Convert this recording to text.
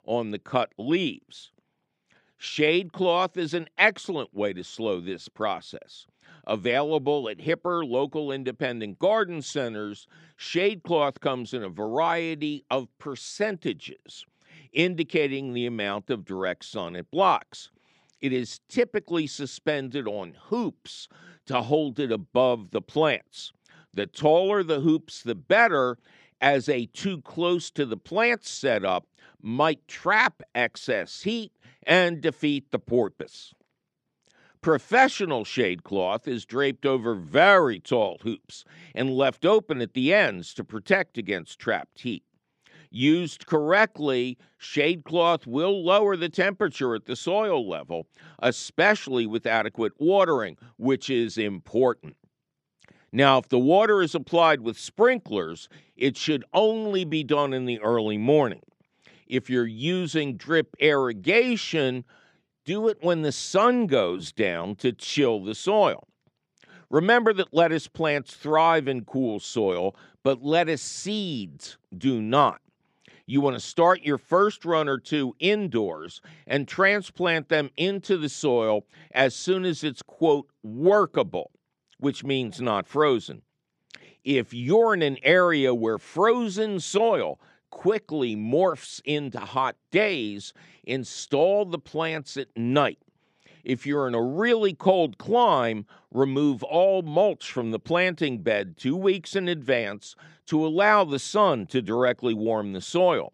on the cut leaves. Shade cloth is an excellent way to slow this process. Available at HIPPER local independent garden centers, shade cloth comes in a variety of percentages. Indicating the amount of direct sun it blocks. It is typically suspended on hoops to hold it above the plants. The taller the hoops, the better, as a too close to the plant setup might trap excess heat and defeat the porpoise. Professional shade cloth is draped over very tall hoops and left open at the ends to protect against trapped heat. Used correctly, shade cloth will lower the temperature at the soil level, especially with adequate watering, which is important. Now, if the water is applied with sprinklers, it should only be done in the early morning. If you're using drip irrigation, do it when the sun goes down to chill the soil. Remember that lettuce plants thrive in cool soil, but lettuce seeds do not. You want to start your first run or two indoors and transplant them into the soil as soon as it's quote, workable, which means not frozen. If you're in an area where frozen soil quickly morphs into hot days, install the plants at night. If you're in a really cold climb, remove all mulch from the planting bed two weeks in advance to allow the sun to directly warm the soil.